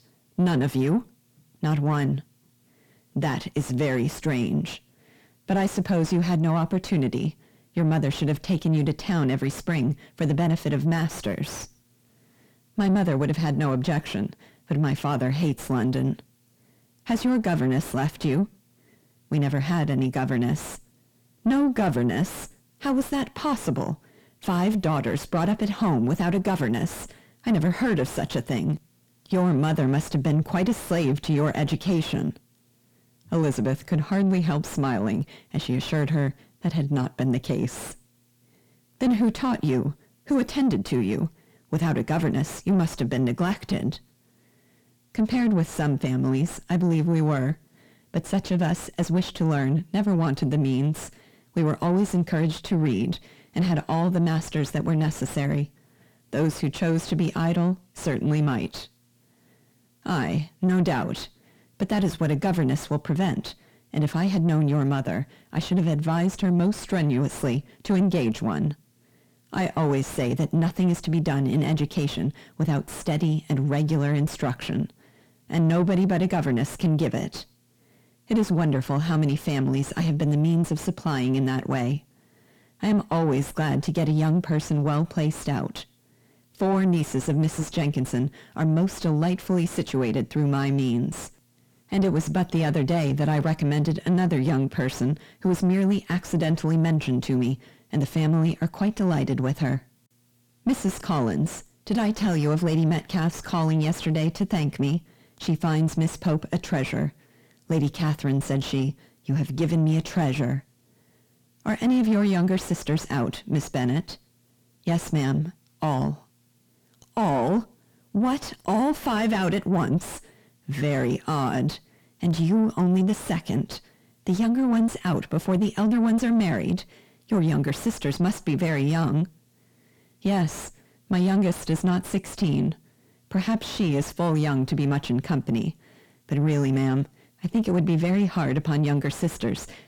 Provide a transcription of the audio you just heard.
None of you? Not one. That is very strange. But I suppose you had no opportunity. Your mother should have taken you to town every spring for the benefit of masters. My mother would have had no objection, but my father hates London. Has your governess left you? We never had any governess. No governess? How was that possible? Five daughters brought up at home without a governess? I never heard of such a thing. Your mother must have been quite a slave to your education. Elizabeth could hardly help smiling as she assured her that had not been the case then who taught you who attended to you without a governess you must have been neglected compared with some families i believe we were but such of us as wished to learn never wanted the means we were always encouraged to read and had all the masters that were necessary those who chose to be idle certainly might i no doubt but that is what a governess will prevent and if I had known your mother, I should have advised her most strenuously to engage one. I always say that nothing is to be done in education without steady and regular instruction, and nobody but a governess can give it. It is wonderful how many families I have been the means of supplying in that way; I am always glad to get a young person well placed out; four nieces of mrs Jenkinson are most delightfully situated through my means. And it was but the other day that I recommended another young person who was merely accidentally mentioned to me, and the family are quite delighted with her. Mrs. Collins, did I tell you of Lady Metcalfe's calling yesterday to thank me? She finds Miss Pope a treasure. Lady Catherine, said she, you have given me a treasure. Are any of your younger sisters out, Miss Bennet? Yes, ma'am, all. All What? All five out at once? "very odd! and you only the second! the younger ones out before the elder ones are married! your younger sisters must be very young." "yes, my youngest is not sixteen. perhaps she is full young to be much in company. but really, ma'am, i think it would be very hard upon younger sisters